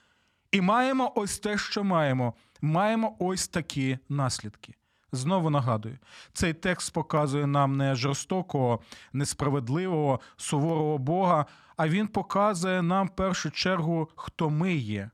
і маємо ось те, що маємо. Маємо ось такі наслідки. Знову нагадую, цей текст показує нам не жорстокого, несправедливого, суворого Бога, а він показує нам в першу чергу, хто ми є